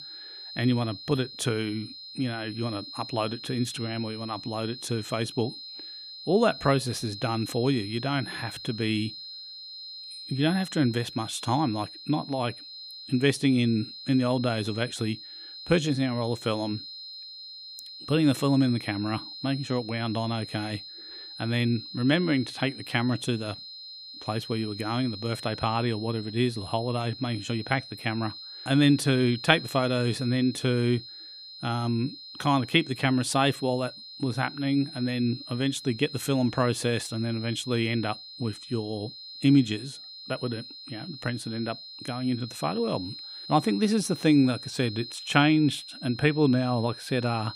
and you wanna put it to you know you wanna upload it to Instagram or you want to upload it to facebook all that process is done for you. you don't have to be you don't have to invest much time like not like investing in in the old days of actually purchasing a roll of film, putting the film in the camera, making sure it wound on okay and then remembering to take the camera to the place where you were going the birthday party or whatever it is or the holiday making sure you pack the camera and then to take the photos and then to um, kind of keep the camera safe while that was happening and then eventually get the film processed and then eventually end up with your images that would you know, the prints would end up going into the photo album and i think this is the thing like i said it's changed and people now like i said are yeah